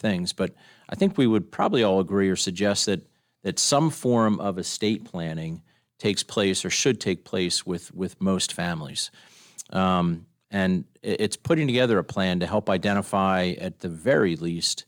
but I think we would probably all agree or suggest that that some form of estate planning takes place or should take place with with most families um, And it's putting together a plan to help identify at the very least,